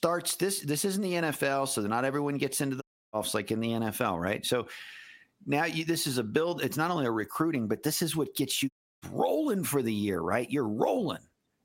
this this isn't the NFL so not everyone gets into the playoffs like in the NFL right so now you, this is a build. It's not only a recruiting, but this is what gets you guys rolling for the year, right? You're rolling,